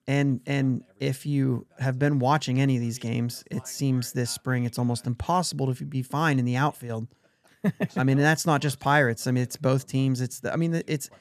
And and if you have been watching any of these games, it seems this spring it's almost impossible to be fine in the outfield. I mean, and that's not just pirates. I mean, it's both teams. It's the, I mean, it's